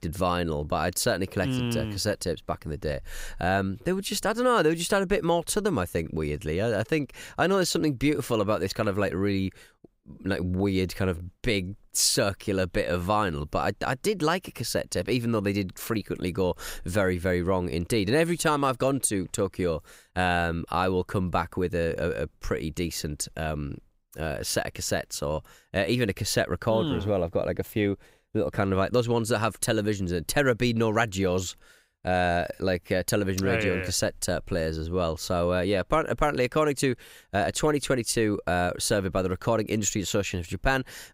vinyl, but I'd certainly collected mm. cassette tapes back in the day. Um, they were just—I don't know—they were just add a bit more to them. I think weirdly. I, I think I know there's something beautiful about this kind of like really. Like weird kind of big circular bit of vinyl, but I I did like a cassette tape, even though they did frequently go very very wrong indeed. And every time I've gone to Tokyo, um, I will come back with a a, a pretty decent um uh set of cassettes or uh, even a cassette recorder mm. as well. I've got like a few little kind of like those ones that have televisions and terabid no radios uh like uh, television radio yeah, yeah, yeah. and cassette uh, players as well so uh, yeah appar- apparently according to uh, a 2022 uh survey by the recording industry association of Japan